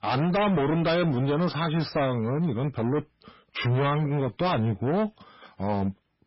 안다 모른다의 문제는 사실상은 이건 별로 중요한 것도 아니고 어